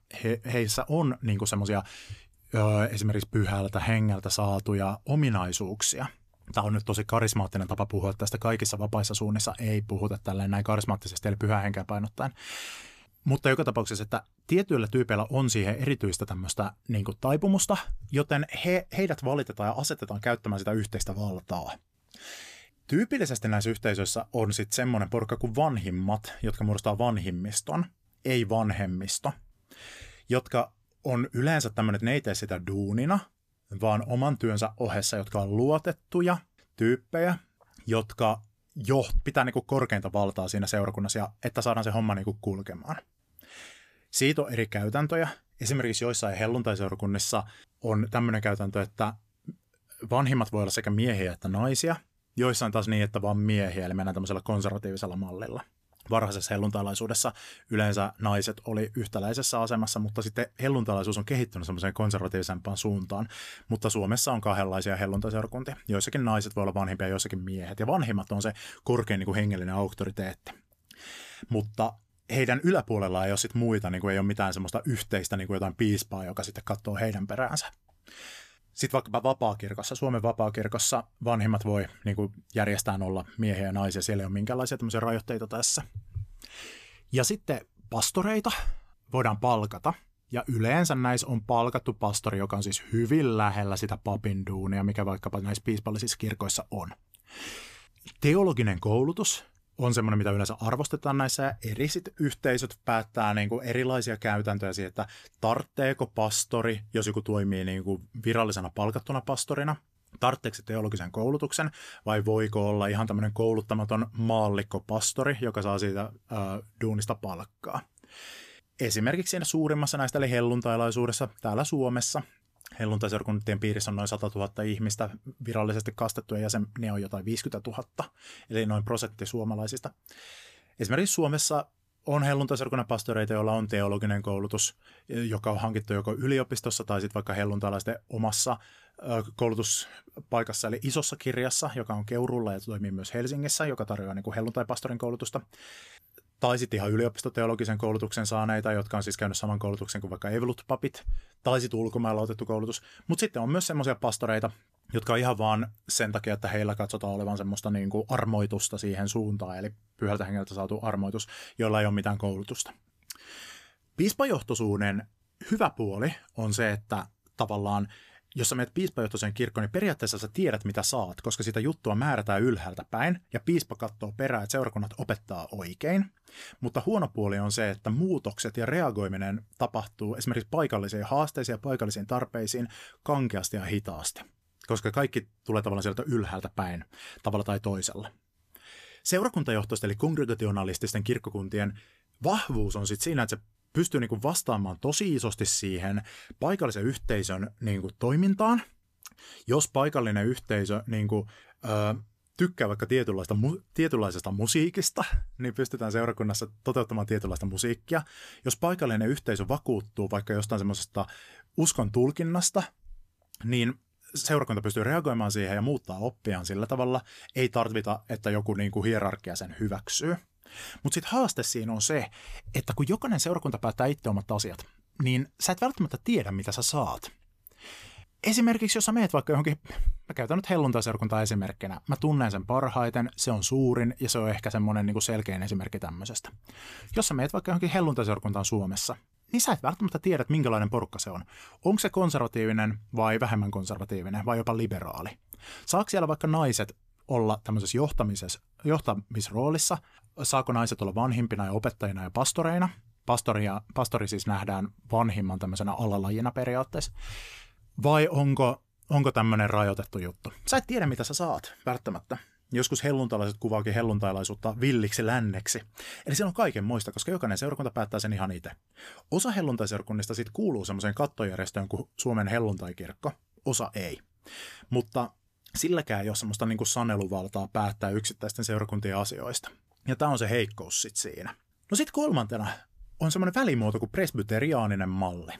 heissä on niinku semmoisia esimerkiksi pyhältä hengeltä saatuja ominaisuuksia. Tämä on nyt tosi karismaattinen tapa puhua että tästä kaikissa vapaissa suunnissa, ei puhuta tällainen näin karismaattisesti, eli henkeä painottaen. Mutta joka tapauksessa, että tietyillä tyypeillä on siihen erityistä tämmöistä niin taipumusta, joten he, heidät valitetaan ja asetetaan käyttämään sitä yhteistä valtaa. Tyypillisesti näissä yhteisöissä on sitten semmoinen porukka kuin vanhimmat, jotka muodostaa vanhimmiston, ei vanhemmisto, jotka on yleensä ne ei tee sitä duunina, vaan oman työnsä ohessa, jotka on luotettuja tyyppejä, jotka jo pitää niinku korkeinta valtaa siinä seurakunnassa ja että saadaan se homma niinku kulkemaan. Siitä on eri käytäntöjä. Esimerkiksi joissain helluntai on tämmöinen käytäntö, että vanhimmat voi olla sekä miehiä että naisia. Joissain taas niin, että vaan miehiä, eli mennään tämmöisellä konservatiivisella mallilla. Varhaisessa helluntalaisuudessa yleensä naiset oli yhtäläisessä asemassa, mutta sitten helluntalaisuus on kehittynyt semmoiseen konservatiivisempaan suuntaan. Mutta Suomessa on kahdenlaisia helluntasurunktia. Joissakin naiset voi olla vanhempia joissakin miehet. Ja vanhimmat on se korkein niin kuin, hengellinen auktoriteetti. Mutta heidän yläpuolella ei ole sitten muita, niin kuin, ei ole mitään semmoista yhteistä niin kuin jotain piispaa, joka sitten katsoo heidän peräänsä. Sitten vaikkapa vapaa kirkossa. Suomen vapaakirkossa vanhimmat voi niin järjestään olla miehiä ja naisia. Siellä ei ole minkälaisia tämmöisiä rajoitteita tässä. Ja sitten pastoreita voidaan palkata. Ja yleensä näissä on palkattu pastori, joka on siis hyvin lähellä sitä papin duunia, mikä vaikkapa näissä piispallisissa kirkoissa on. Teologinen koulutus. On semmoinen, mitä yleensä arvostetaan näissä, ja sit yhteisöt päättää niinku, erilaisia käytäntöjä siitä että tartteeko pastori, jos joku toimii niinku, virallisena palkattuna pastorina, tartteeksi teologisen koulutuksen, vai voiko olla ihan tämmöinen kouluttamaton pastori, joka saa siitä uh, duunista palkkaa. Esimerkiksi siinä suurimmassa näistä, eli helluntailaisuudessa täällä Suomessa, Helluntaisjärkuntien piirissä on noin 100 000 ihmistä virallisesti kastettuja sen ne on jotain 50 000, eli noin prosentti suomalaisista. Esimerkiksi Suomessa on helluntaisjärkunnan pastoreita, joilla on teologinen koulutus, joka on hankittu joko yliopistossa tai sitten vaikka helluntalaisten omassa koulutuspaikassa, eli isossa kirjassa, joka on Keurulla ja toimii myös Helsingissä, joka tarjoaa niin kuin helluntai-pastorin koulutusta tai sitten ihan yliopistoteologisen koulutuksen saaneita, jotka on siis käynyt saman koulutuksen kuin vaikka Evlut-papit, tai sitten ulkomailla otettu koulutus. Mutta sitten on myös semmoisia pastoreita, jotka on ihan vaan sen takia, että heillä katsotaan olevan semmoista niinku armoitusta siihen suuntaan, eli pyhältä hengeltä saatu armoitus, jolla ei ole mitään koulutusta. Piispajohtoisuuden hyvä puoli on se, että tavallaan jos sä menet piispajohtoiseen kirkkoon, niin periaatteessa sä tiedät, mitä saat, koska sitä juttua määrätään ylhäältä päin, ja piispa katsoo perään, että seurakunnat opettaa oikein. Mutta huono puoli on se, että muutokset ja reagoiminen tapahtuu esimerkiksi paikallisiin haasteisiin ja paikallisiin tarpeisiin kankeasti ja hitaasti, koska kaikki tulee tavallaan sieltä ylhäältä päin tavalla tai toisella. Seurakuntajohtoisten eli kongregationalististen kirkkokuntien vahvuus on sitten siinä, että se pystyy vastaamaan tosi isosti siihen paikallisen yhteisön toimintaan. Jos paikallinen yhteisö tykkää vaikka mu- tietynlaisesta musiikista, niin pystytään seurakunnassa toteuttamaan tietynlaista musiikkia. Jos paikallinen yhteisö vakuuttuu vaikka jostain semmoisesta uskon tulkinnasta, niin seurakunta pystyy reagoimaan siihen ja muuttaa oppiaan sillä tavalla, ei tarvita, että joku hierarkia sen hyväksyy. Mutta sitten haaste siinä on se, että kun jokainen seurakunta päättää itse omat asiat, niin sä et välttämättä tiedä, mitä sä saat. Esimerkiksi jos sä meet vaikka johonkin, mä käytän nyt helluntaseurakuntaa esimerkkinä, mä tunnen sen parhaiten, se on suurin ja se on ehkä semmonen niin selkein esimerkki tämmöisestä. Jos sä meet vaikka johonkin helluntaseurakuntaan Suomessa, niin sä et välttämättä tiedä, että minkälainen porukka se on. Onko se konservatiivinen vai vähemmän konservatiivinen vai jopa liberaali? Saako siellä vaikka naiset olla tämmöisessä johtamisessa, johtamisroolissa. Saako naiset olla vanhimpina ja opettajina ja pastoreina? Pastori, ja, pastori siis nähdään vanhimman tämmöisenä alalajina periaatteessa. Vai onko, onko tämmöinen rajoitettu juttu? Sä et tiedä, mitä sä saat, välttämättä. Joskus helluntalaiset kuvaakin helluntailaisuutta villiksi länneksi. Eli se on kaiken muista, koska jokainen seurakunta päättää sen ihan itse. Osa helluntaiseurakunnista sitten kuuluu semmoiseen kattojärjestöön kuin Suomen helluntaikirkko. Osa ei. Mutta silläkään ei ole semmoista niinku saneluvaltaa päättää yksittäisten seurakuntien asioista. Ja tämä on se heikkous sitten siinä. No sitten kolmantena on semmoinen välimuoto kuin presbyteriaaninen malli,